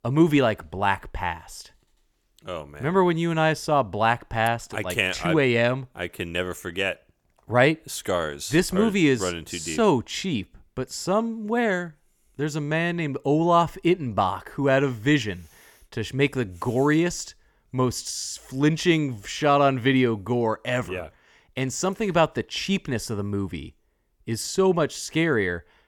a movie like Black Past. Oh man. Remember when you and I saw Black Past at I like can't, 2 a.m.? I, I can never forget. Right? Scars. This movie is so deep. cheap, but somewhere there's a man named Olaf Ittenbach who had a vision to make the goriest, most flinching shot on video gore ever. Yeah. And something about the cheapness of the movie. Is so much scarier